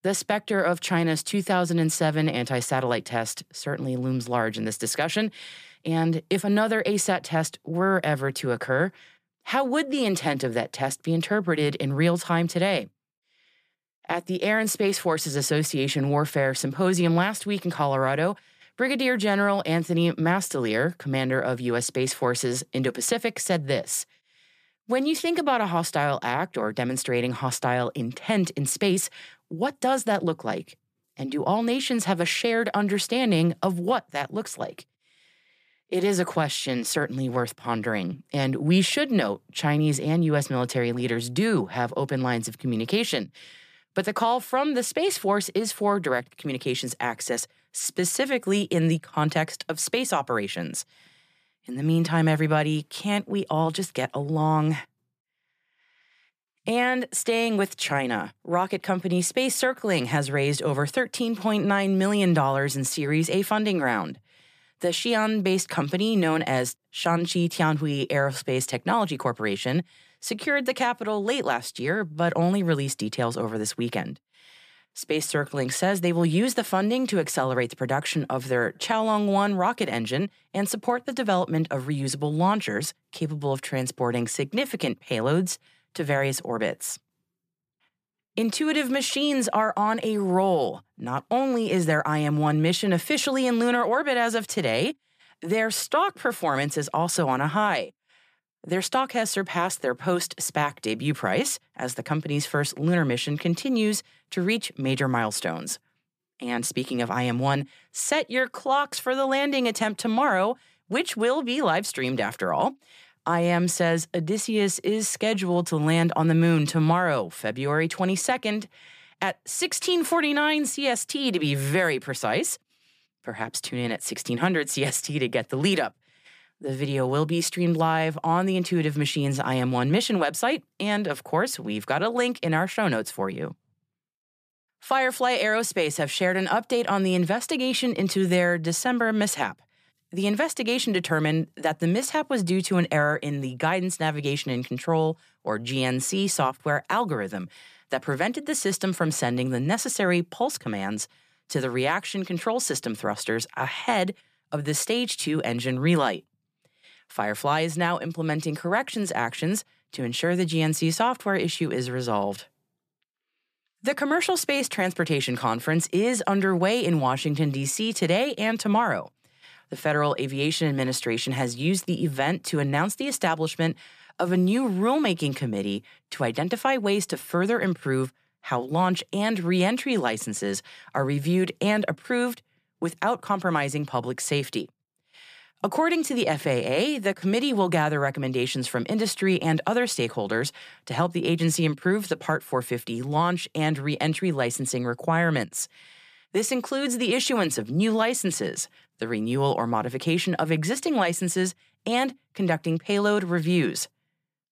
The specter of China's 2007 anti satellite test certainly looms large in this discussion. And if another ASAT test were ever to occur, how would the intent of that test be interpreted in real time today? At the Air and Space Forces Association Warfare Symposium last week in Colorado, Brigadier General Anthony Mastelier, commander of U.S. Space Forces Indo Pacific, said this When you think about a hostile act or demonstrating hostile intent in space, what does that look like? And do all nations have a shared understanding of what that looks like? It is a question certainly worth pondering. And we should note Chinese and U.S. military leaders do have open lines of communication. But the call from the Space Force is for direct communications access, specifically in the context of space operations. In the meantime, everybody, can't we all just get along? And staying with China, rocket company Space Circling has raised over $13.9 million in Series A funding round. The Xi'an based company known as Shanxi Tianhui Aerospace Technology Corporation. Secured the capital late last year, but only released details over this weekend. Space Circling says they will use the funding to accelerate the production of their Chaolong 1 rocket engine and support the development of reusable launchers capable of transporting significant payloads to various orbits. Intuitive machines are on a roll. Not only is their IM 1 mission officially in lunar orbit as of today, their stock performance is also on a high. Their stock has surpassed their post SPAC debut price as the company's first lunar mission continues to reach major milestones. And speaking of IM 1, set your clocks for the landing attempt tomorrow, which will be live streamed after all. IM says Odysseus is scheduled to land on the moon tomorrow, February 22nd, at 1649 CST, to be very precise. Perhaps tune in at 1600 CST to get the lead up. The video will be streamed live on the Intuitive Machines IM-1 mission website and of course we've got a link in our show notes for you. Firefly Aerospace have shared an update on the investigation into their December mishap. The investigation determined that the mishap was due to an error in the guidance navigation and control or GNC software algorithm that prevented the system from sending the necessary pulse commands to the reaction control system thrusters ahead of the stage 2 engine relight. Firefly is now implementing corrections actions to ensure the GNC software issue is resolved. The Commercial Space Transportation Conference is underway in Washington, D.C., today and tomorrow. The Federal Aviation Administration has used the event to announce the establishment of a new rulemaking committee to identify ways to further improve how launch and reentry licenses are reviewed and approved without compromising public safety. According to the FAA, the committee will gather recommendations from industry and other stakeholders to help the agency improve the Part 450 launch and re entry licensing requirements. This includes the issuance of new licenses, the renewal or modification of existing licenses, and conducting payload reviews.